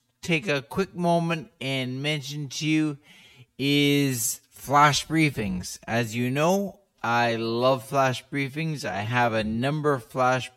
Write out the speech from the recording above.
take a quick moment and mention to you is flash briefings. As you know, I love flash briefings. I have a number of flash